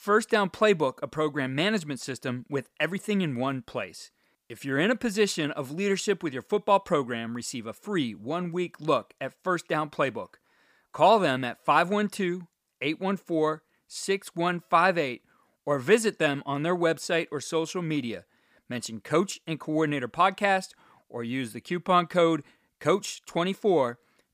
First Down Playbook a program management system with everything in one place. If you're in a position of leadership with your football program, receive a free one week look at First Down Playbook. Call them at 512. 512- 814 6158, or visit them on their website or social media. Mention Coach and Coordinator Podcast, or use the coupon code COACH24